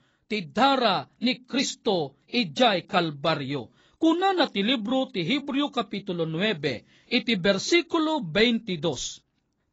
Tidara ni Kristo ijay kalbaryo. Kuna na ti libro ti Hebrew kapitulo 9, iti versikulo